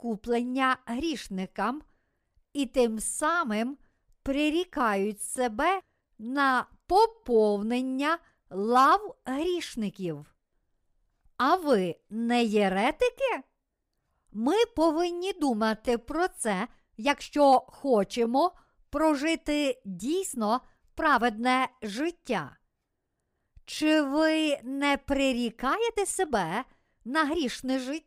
грішникам, і тим самим прирікають себе на поповнення лав грішників. А ви, не єретики? Ми повинні думати про це, якщо хочемо прожити дійсно праведне життя. Чи ви не прирікаєте себе на грішне